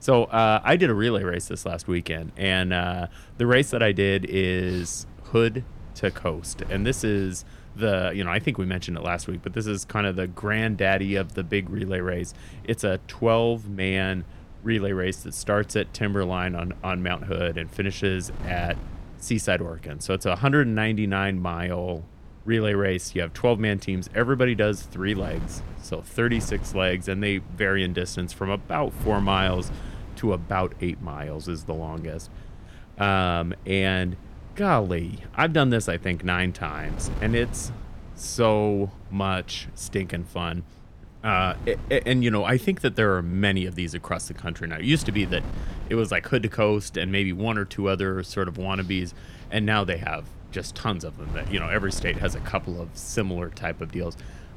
So uh, I did a relay race this last weekend, and uh, the race that I did is hood to coast and this is the you know i think we mentioned it last week but this is kind of the granddaddy of the big relay race it's a 12-man relay race that starts at timberline on on mount hood and finishes at seaside oregon so it's a 199 mile relay race you have 12-man teams everybody does three legs so 36 legs and they vary in distance from about four miles to about eight miles is the longest um and Golly, I've done this, I think, nine times, and it's so much stinking fun. Uh, and, and, you know, I think that there are many of these across the country. Now, it used to be that it was like Hood to Coast and maybe one or two other sort of wannabes. And now they have just tons of them that, you know, every state has a couple of similar type of deals.